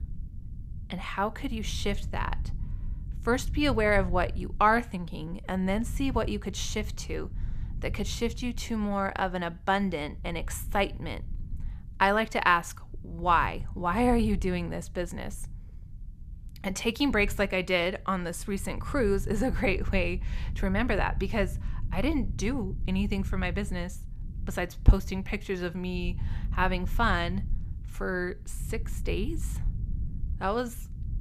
And how could you shift that? First be aware of what you are thinking and then see what you could shift to that could shift you to more of an abundant and excitement. I like to ask Why? Why are you doing this business? And taking breaks like I did on this recent cruise is a great way to remember that because I didn't do anything for my business besides posting pictures of me having fun for six days. That was